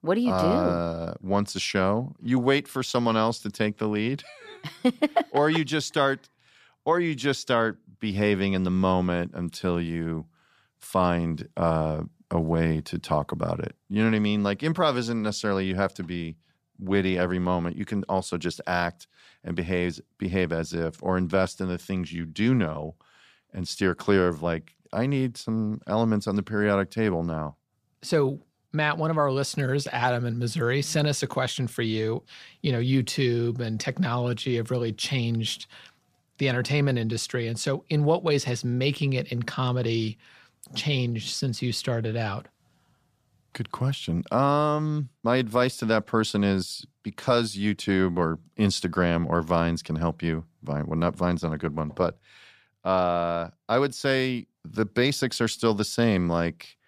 what do you uh, do once a show you wait for someone else to take the lead or you just start or you just start behaving in the moment until you find uh, a way to talk about it you know what i mean like improv isn't necessarily you have to be witty every moment. You can also just act and behave behave as if or invest in the things you do know and steer clear of like I need some elements on the periodic table now. So, Matt, one of our listeners, Adam in Missouri, sent us a question for you. You know, YouTube and technology have really changed the entertainment industry. And so, in what ways has making it in comedy changed since you started out? Good question. Um, my advice to that person is because YouTube or Instagram or Vines can help you. Vine, well, not Vines, not a good one. But uh, I would say the basics are still the same. Like